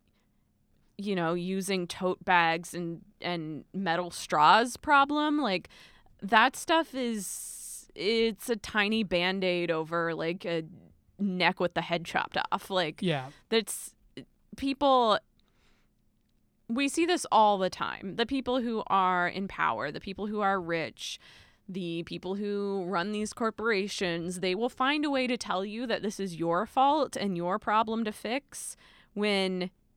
you know using tote bags and and metal straws problem. Like that stuff is it's a tiny band aid over like a Neck with the head chopped off. Like, yeah, that's people we see this all the time. The people who are in power, the people who are rich, the people who run these corporations, they will find a way to tell you that this is your fault and your problem to fix when